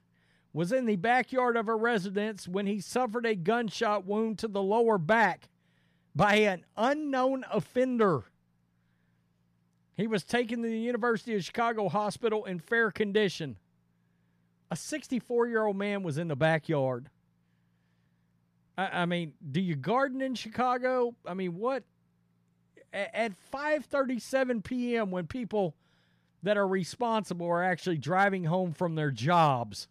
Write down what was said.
was in the backyard of a residence when he suffered a gunshot wound to the lower back by an unknown offender he was taken to the University of Chicago hospital in fair condition a 64 year old man was in the backyard I-, I mean do you garden in Chicago I mean what a- at 5:37 p.m. when people, that are responsible are actually driving home from their jobs.